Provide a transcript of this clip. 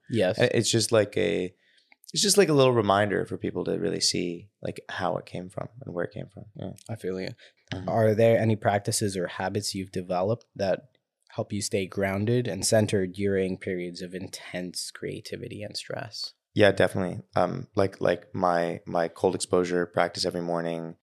Yes, it's just like a. It's just like a little reminder for people to really see like how it came from and where it came from. Yeah. I feel you. Mm-hmm. Are there any practices or habits you've developed that help you stay grounded and centered during periods of intense creativity and stress? Yeah, definitely. Um, like like my my cold exposure practice every morning.